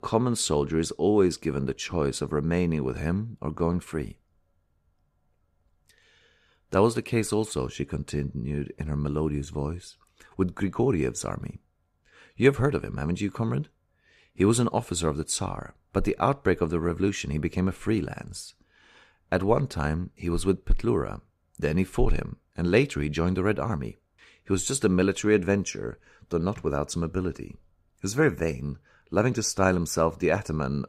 common soldier is always given the choice of remaining with him or going free. That was the case also. She continued in her melodious voice, "With Grigoriev's army, you have heard of him, haven't you, Comrade? He was an officer of the Tsar. But the outbreak of the revolution, he became a freelance. At one time he was with Petlura, then he fought him, and later he joined the Red Army. He was just a military adventurer, though not without some ability. He was very vain." Loving to style himself the Ataman